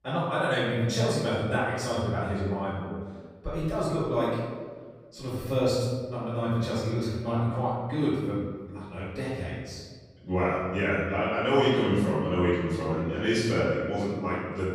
And not, I don't know if even, even Chelsea fans were that excited about his arrival, but he does look like sort of the first number nine for Chelsea. who looks like he might be quite good for, I don't know, decades. Well, yeah. I, I know where you're coming from. I know where you're coming from. And and it is fair, it wasn't like the